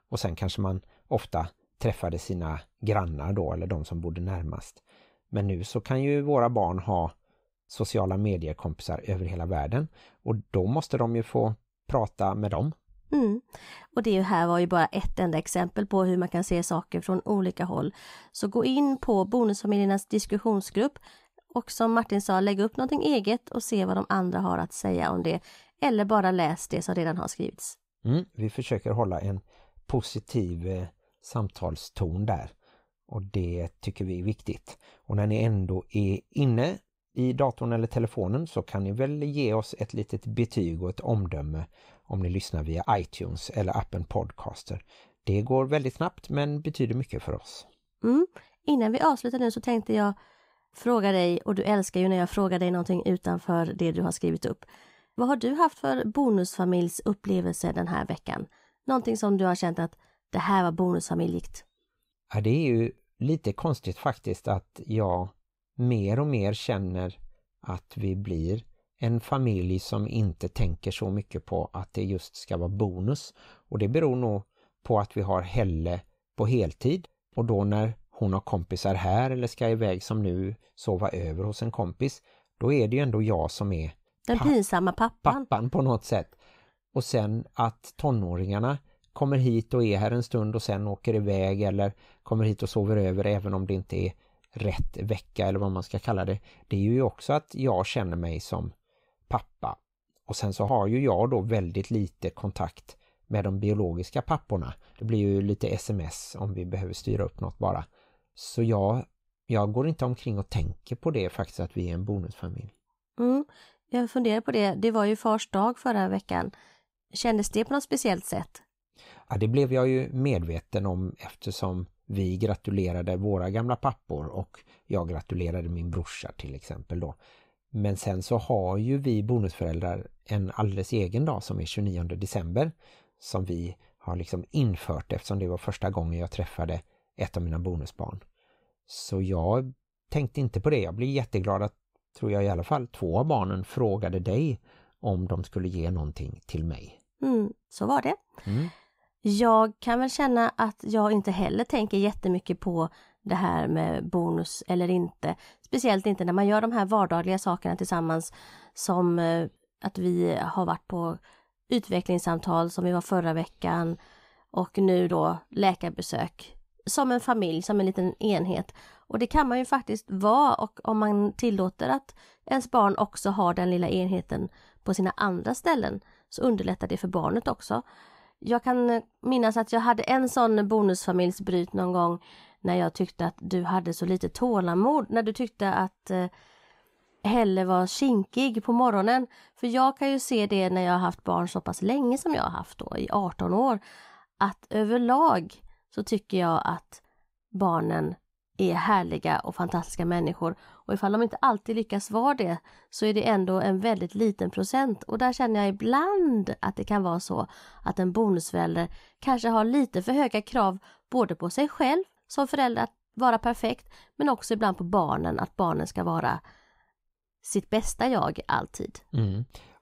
och sen kanske man ofta träffade sina grannar då eller de som bodde närmast. Men nu så kan ju våra barn ha sociala mediekompisar över hela världen och då måste de ju få prata med dem. Mm. Och det här var ju bara ett enda exempel på hur man kan se saker från olika håll. Så gå in på Bonusfamiljernas diskussionsgrupp och som Martin sa, lägg upp någonting eget och se vad de andra har att säga om det. Eller bara läs det som redan har skrivits. Mm. Vi försöker hålla en positiv samtalston där och det tycker vi är viktigt. Och när ni ändå är inne i datorn eller telefonen så kan ni väl ge oss ett litet betyg och ett omdöme om ni lyssnar via Itunes eller appen Podcaster. Det går väldigt snabbt men betyder mycket för oss. Mm. Innan vi avslutar nu så tänkte jag fråga dig, och du älskar ju när jag frågar dig någonting utanför det du har skrivit upp. Vad har du haft för bonusfamiljs upplevelse den här veckan? Någonting som du har känt att det här var bonusfamiljigt? Ja, det är ju lite konstigt faktiskt att jag mer och mer känner att vi blir en familj som inte tänker så mycket på att det just ska vara bonus. Och det beror nog på att vi har Helle på heltid och då när hon har kompisar här eller ska iväg som nu, sova över hos en kompis, då är det ju ändå jag som är pappa, den pinsamma pappan. pappan på något sätt. Och sen att tonåringarna kommer hit och är här en stund och sen åker iväg eller kommer hit och sover över även om det inte är rätt vecka eller vad man ska kalla det, det är ju också att jag känner mig som pappa. Och sen så har ju jag då väldigt lite kontakt med de biologiska papporna. Det blir ju lite sms om vi behöver styra upp något bara. Så ja, jag går inte omkring och tänker på det faktiskt, att vi är en bonusfamilj. Mm, jag funderar på det, det var ju fars dag förra veckan. Kändes det på något speciellt sätt? Ja, det blev jag ju medveten om eftersom vi gratulerade våra gamla pappor och jag gratulerade min brorsa till exempel då. Men sen så har ju vi bonusföräldrar en alldeles egen dag som är 29 december Som vi har liksom infört eftersom det var första gången jag träffade ett av mina bonusbarn. Så jag tänkte inte på det. Jag blir jätteglad att, tror jag i alla fall, två av barnen frågade dig om de skulle ge någonting till mig. Mm, så var det. Mm. Jag kan väl känna att jag inte heller tänker jättemycket på det här med bonus eller inte. Speciellt inte när man gör de här vardagliga sakerna tillsammans. Som att vi har varit på utvecklingssamtal som vi var förra veckan. Och nu då läkarbesök. Som en familj, som en liten enhet. Och det kan man ju faktiskt vara och om man tillåter att ens barn också har den lilla enheten på sina andra ställen. Så underlättar det för barnet också. Jag kan minnas att jag hade en sån bonusfamiljsbryt någon gång när jag tyckte att du hade så lite tålamod. När du tyckte att Helle var kinkig på morgonen. För jag kan ju se det när jag har haft barn så pass länge som jag har haft då, i 18 år. Att överlag så tycker jag att barnen är härliga och fantastiska människor. och Ifall de inte alltid lyckas vara det så är det ändå en väldigt liten procent och där känner jag ibland att det kan vara så att en bonusförälder kanske har lite för höga krav både på sig själv som förälder att vara perfekt men också ibland på barnen, att barnen ska vara sitt bästa jag alltid. Mm.